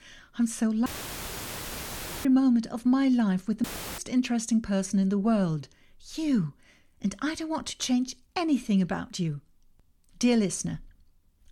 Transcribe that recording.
I'm so lucky. every moment of my life with the most interesting person in the world, you, and I do not want to change anything about you. Dear listener,